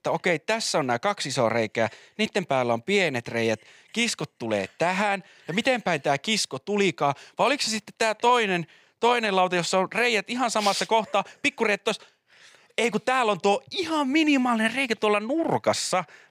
okei tässä on nämä kaksi isoa reikää, niiden päällä on pienet reijät, kiskot tulee tähän ja miten päin tämä kisko tulikaan, vai oliko se sitten tämä toinen, toinen lauta, jossa on reijät ihan samassa kohtaa, pikkureijat ei kun täällä on tuo ihan minimaalinen reikä tuolla nurkassa,